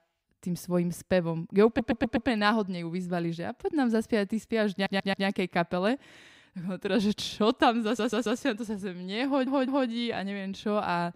tým svojim spevom. Ke úplne náhodne ju vyzvali, že a poď nám zaspievať, ty spiaš v nejakej kapele. Teda, že čo tam zase, to sa sem nehodí a neviem čo. A